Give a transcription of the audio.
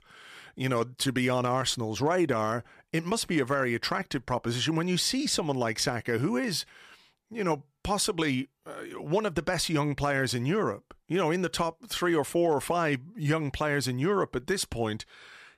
you know to be on arsenal's radar it must be a very attractive proposition when you see someone like saka who is you know possibly uh, one of the best young players in europe you know in the top 3 or 4 or 5 young players in europe at this point